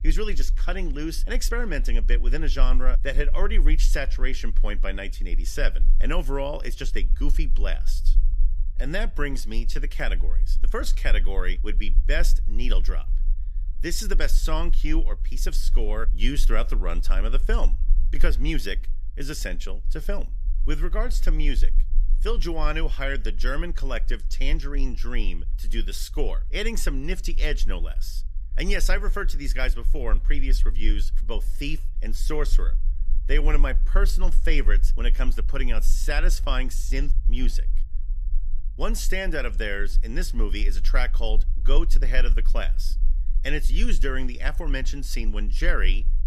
He was really just cutting loose and experimenting a bit within a genre that had already reached saturation point by 1987. And overall, it's just a goofy blast. And that brings me to the categories. The first category would be best needle drop this is the best song cue or piece of score used throughout the runtime of the film because music is essential to film with regards to music phil joanu hired the german collective tangerine dream to do the score adding some nifty edge no less and yes i've referred to these guys before in previous reviews for both thief and sorcerer they are one of my personal favorites when it comes to putting out satisfying synth music one standout of theirs in this movie is a track called go to the head of the class and it's used during the aforementioned scene when Jerry,